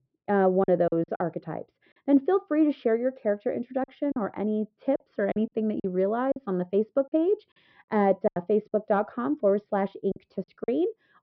Uh, one of those archetypes. Then feel free to share your character introduction or any tips or anything that you realize on the Facebook page at uh, facebook.com forward slash ink to screen.